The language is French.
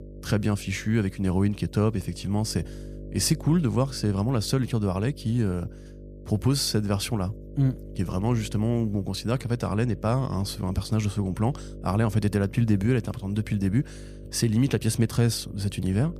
très bien fichu, avec une héroïne qui est top, effectivement. C'est, et c'est cool de voir que c'est vraiment la seule lecture de Harley qui... Euh, propose cette version là mmh. qui est vraiment justement où on considère qu'en fait Harley n'est pas un, un personnage de second plan Harley en fait était là depuis le début, elle est importante depuis le début c'est limite la pièce maîtresse de cet univers